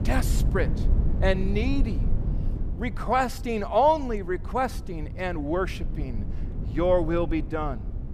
desperate and needy, requesting only, requesting and worshiping. Your will be done.